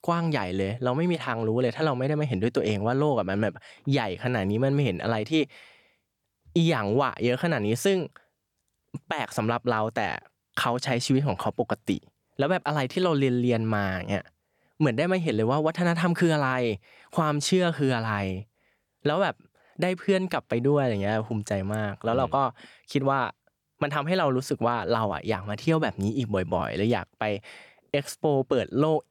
กว้างใหญ่เลยเราไม่มีทางรู้เลยถ้าเราไม่ได้ไมาเห็นด้วยตัวเองว่าโลกอะมันแบบใหญ่ขนาดนี้มันไม่เห็นอะไรที่อีหยางวะเยอะขนาดนี้ซึ่งแปลกสําหรับเราแต่เขาใช้ชีวิตของเขาปกติแล้วแบบอะไรที่เราเรียนเรียนมาเนี่ยเหมือนได้ไมาเห็นเลยว่าวัฒนธรรมคืออะไรความเชื่อคืออะไรแล้วแบบได้เพื่อนกลับไปด้วยอย่างเงี้ยภูมิใจมากแล้วเราก็คิดว่ามันทําให้เรารู้สึกว่าเราอะอยากมาเที่ยวแบบนี้อีกบ่อยๆแล้วอยากไปเอ็กซ์โปเปิดโลก